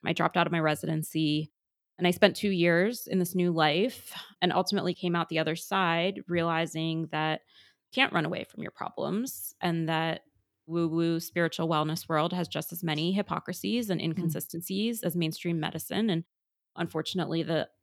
I dropped out of my residency and I spent two years in this new life and ultimately came out the other side realizing that can't run away from your problems and that woo woo spiritual wellness world has just as many hypocrisies and inconsistencies mm-hmm. as mainstream medicine and unfortunately the